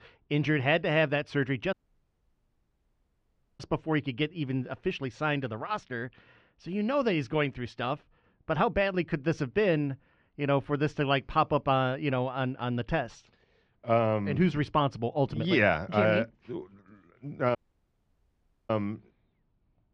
injured, had to have that surgery just before he could get even officially signed to the roster. So you know that he's going through stuff. But how badly could this have been? You know, for this to like pop up on uh, you know on on the test. Um, and who's responsible ultimately? Yeah, uh, um,